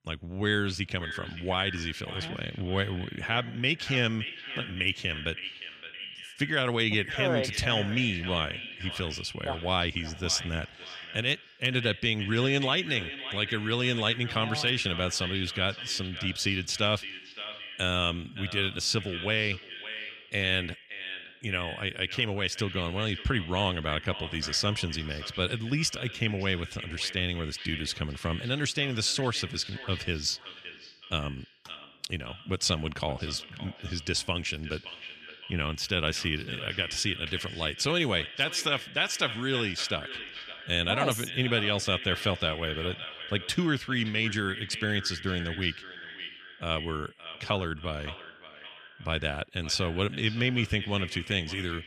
Like, where is he coming from? Why does he feel this yeah. way? Why, have, make him, not make him, but figure out a way to get him to tell me why he feels this way yeah. or why he's this and that. And it ended up being really enlightening, like a really enlightening yeah. conversation about somebody who's got some deep seated stuff. Um, we did it in a civil way, and you know i, I came away still going well he 's pretty wrong about a couple of these assumptions he makes, but at least I came away with understanding where this dude is coming from and understanding the source of his of his um you know what some would call his his dysfunction, but you know instead I see it I got to see it in a different light so anyway that stuff that stuff really stuck and nice. i don 't know if anybody else out there felt that way, but it, like two or three major experiences during the week uh were colored by by that and so what it, it made me think one of two things either